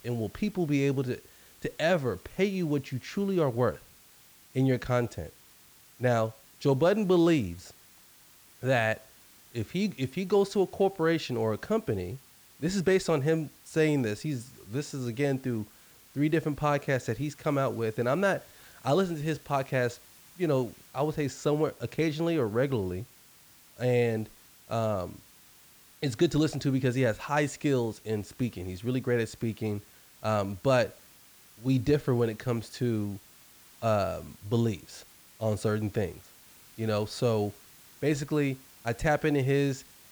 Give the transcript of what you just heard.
And will people be able to to ever pay you what you truly are worth in your content? Now, Joe Budden believes that if he if he goes to a corporation or a company, this is based on him saying this. He's this is again through three different podcasts that he's come out with. And I'm not I listen to his podcast, you know, I would say somewhere occasionally or regularly. And um, it's good to listen to because he has high skills in speaking. He's really great at speaking, um, but we differ when it comes to um, beliefs on certain things, you know. So basically, I tap into his